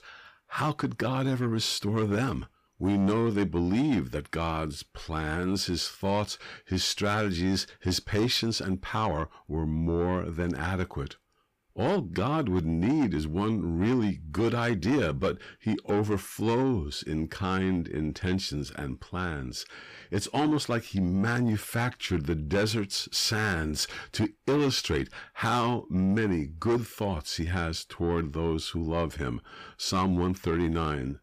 How could God ever restore them? we know they believed that god's plans his thoughts his strategies his patience and power were more than adequate all God would need is one really good idea, but he overflows in kind intentions and plans. It's almost like he manufactured the desert's sands to illustrate how many good thoughts he has toward those who love him. Psalm 139:17 and